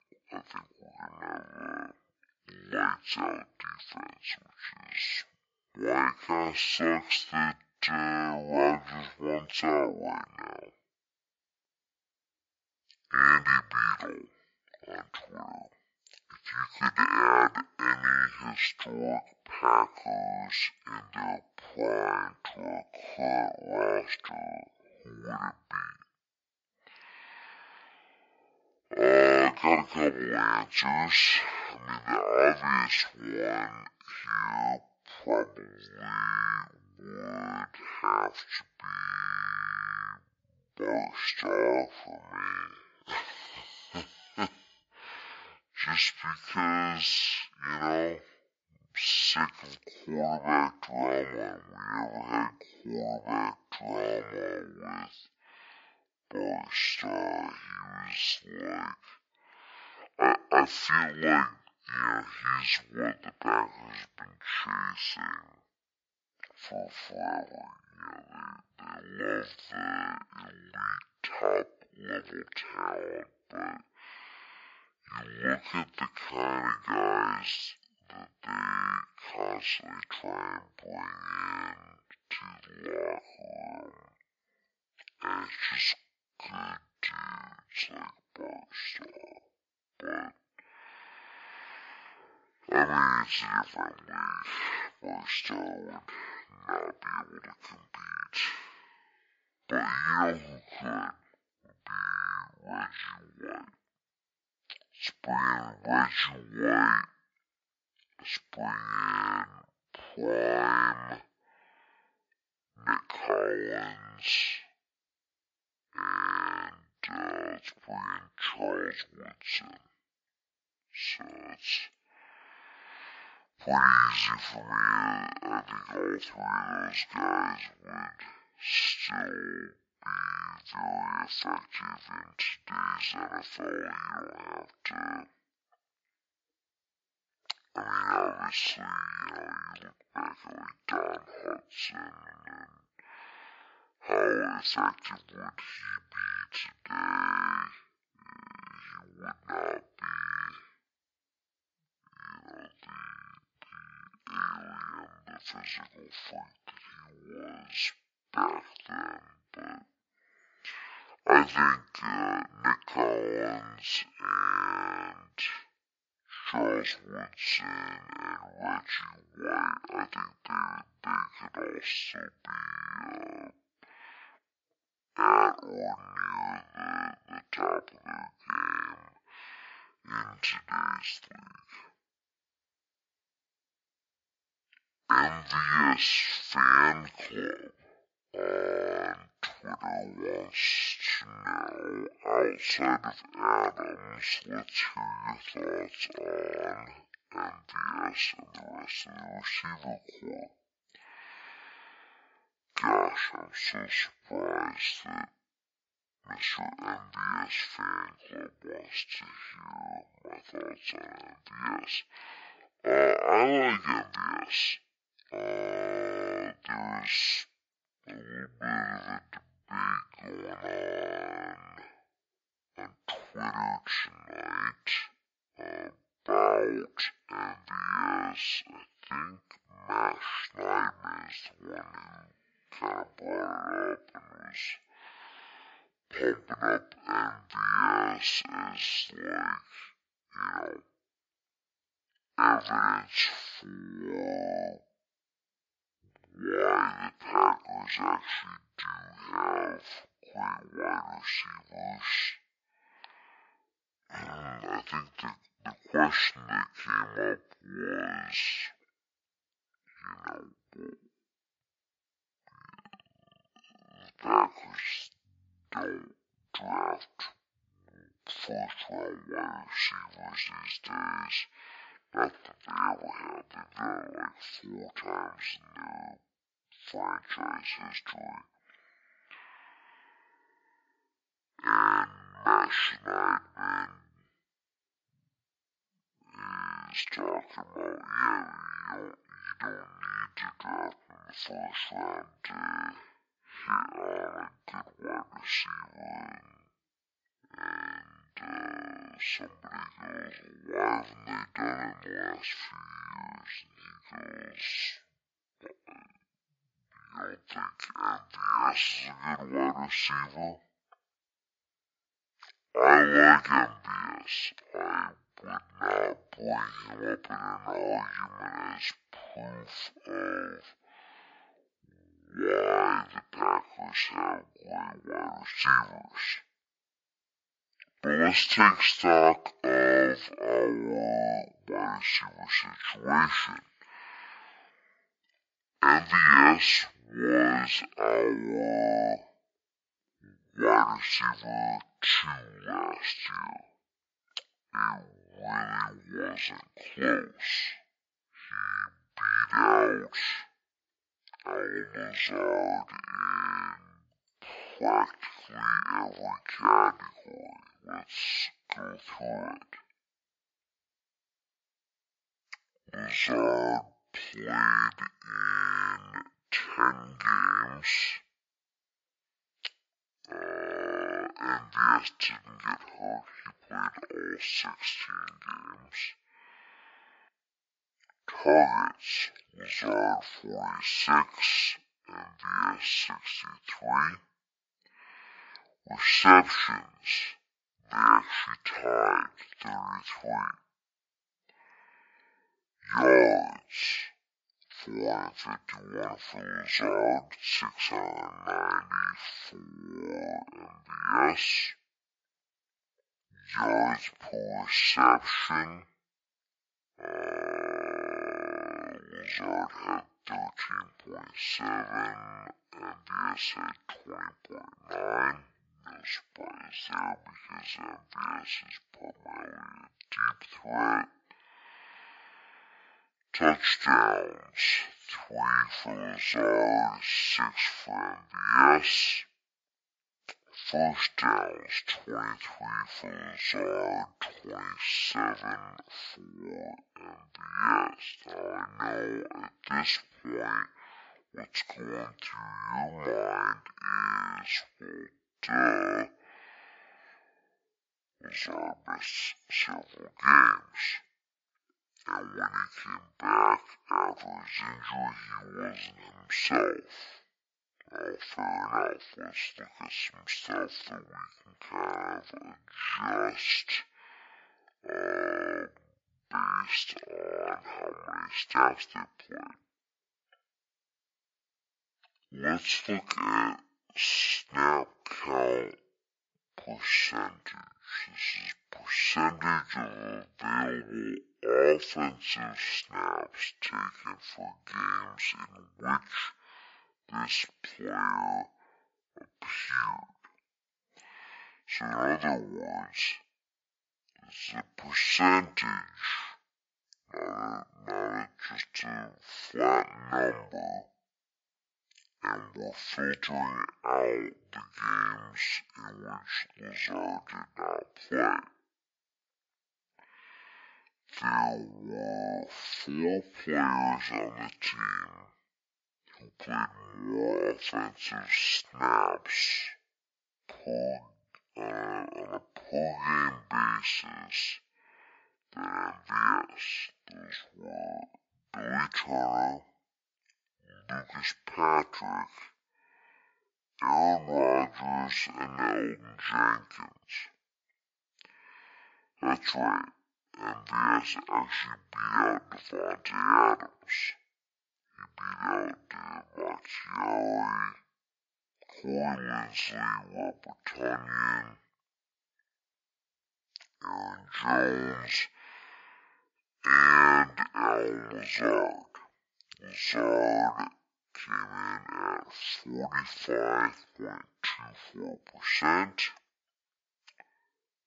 I think we're gonna have a lights out defense, which is why it kind of sucks that uh Rogers wants out right now. Andy Beadle on Twitter. If you could add any historic Packers in their prime to our current roster, who would it be? Uh got a couple answers. I mean the obvious one here probably would have to be Bart Starr for me. Just because, you know, I'm sick of quarterback drama and we never had quarterback drama with Bart Star. He was like I feel like you know he's what the Packers have been chasing for forever. You know they they love the elite top level talent, but you look at the kind of guys that they constantly try and bring in to the locker room, and it's just good dudes like Bart Starr. But I mean, it's a different league. Bart Starr would not be able to compete. But you know who could would be Reggie White. Let's bring in Reggie White. Let's bring in Prime Nick Collins and uh, let's bring in charles woodson so that's pretty easy for me i think all three of those guys would still be very effective in today's nfl you don't have to i mean obviously you know you look back at like don hudson and then how effective would he be today he would not be you know the the alien the physical freak that he was back then but i think uh, nick collins and Charles Woodson and Reggie White. I think they they could all still be uh, at or near the the top of their game in today's league. MVS Fan Club on Twitter wants to know outside of Adams. Let's hear your thoughts on MVS and the rest of the receiver core. Gosh, I'm so surprised that Mister MVS Fan Club wants to hear my thoughts on MVS. Uh, I like MVS. Uh, there is a little bit of a debate going on on twitter tonight about mvs i think matt schneidman is the one who kind of brought it up and was pumping up mvs as like you know evidence for why the packers actually do have great wide receivers i think the, the question that came up was you know what well, the packers don't draft first round wide receivers these days not that they ever have they've done it like four times in their franchise history and Matt Schneidman is talking about, yeah, you don't you don't need to draft him in the first round to hit on a good wide receiver, and and uh somebody goes, well, why haven't they done it in the last few years? And he goes, well, you don't think MVS is a good wide receiver? I like MVS. I would not bring him up in an argument as proof of why the Packers have great wide receivers. But let's take stock of our wide receiver situation. MVS was our wide receiver 2 last year. It really wasn't close. He beat out Allen Lazard in practically every category. Let's go through it. Lazard played in 10 games. Uh, MVS didn't get hurt. He played all 16 games. Targets, Lazard 46, MVS 63. Receptions, they actually tied, 33. Yards, 451 for Lazard, 690 for MVS. Yards per reception, uh, Lazard had 13.7, MVS had 20.9. No surprise there because MVS is primarily a deep threat. Touchdowns, three for Lazard, six for MVS. First downs, 23 for Lazard, 27 for MVS. Now I know at this point what's going through your mind is, well, duh, Lazard missed several games. And when he came back after his injury, he wasn't himself. Well, fair enough. Let's look at some stuff that we can kind of adjust uh, based on how many snaps they played. Let's look at snap count percentage. This is percentage of available offensive snaps taken for games in which this player appeared. So, in other words, this is a percentage, not a, not a, just a flat number. And we're filtering out the games in which Lazar did not play. There were four players on the team who played more offensive snaps per, on, a, on a per game basis than MVS. Those were Billy Turner, Lucas Patrick, Aaron Rodgers, and Elton Jenkins. That's right. MVS actually beat out Devontae Adams. He beat out David Bakhtiari, Corey Lindsley, Robert Tunyon, Aaron Jones, and Alan Lazard. Lazard came in at 45.24%.